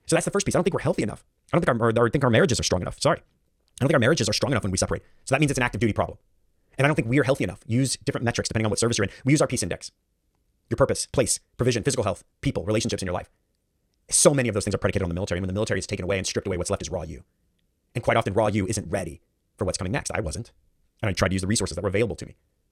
So that's the first piece. I don't think we're healthy enough. I don't think our, our, our, think our marriages are strong enough. Sorry. I don't think our marriages are strong enough when we separate. So that means it's an active duty problem. And I don't think we're healthy enough. Use different metrics depending on what service you're in. We use our peace index your purpose, place, provision, physical health, people, relationships in your life. So many of those things are predicated on the military. And when the military is taken away and stripped away, what's left is raw you. And quite often, raw you isn't ready for what's coming next. I wasn't. And I tried to use the resources that were available to me.